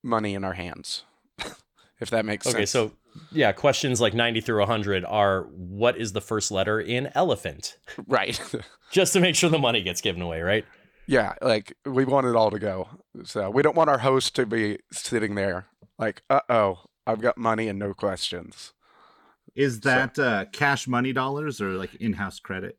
money in our hands. If that makes okay, sense. Okay, so yeah, questions like ninety through hundred are: What is the first letter in elephant? Right. Just to make sure the money gets given away, right? Yeah, like we want it all to go. So we don't want our host to be sitting there, like, uh oh, I've got money and no questions. Is that so, uh, cash money dollars or like in-house credit?